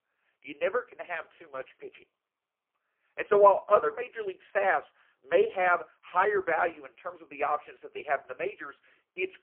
you never can have too much pitching and so while other major league staffs may have higher value in terms of the options that they have in the majors it's